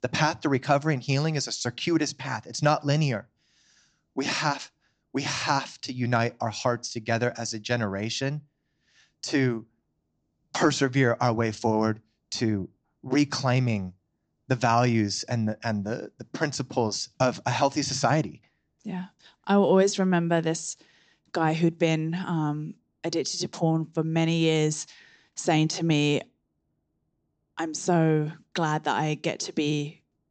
The path to recovery and healing is a circuitous path, it's not linear. We have, we have to unite our hearts together as a generation to persevere our way forward to reclaiming. The values and the and the, the principles of a healthy society. Yeah, I will always remember this guy who'd been um, addicted to porn for many years, saying to me, "I'm so glad that I get to be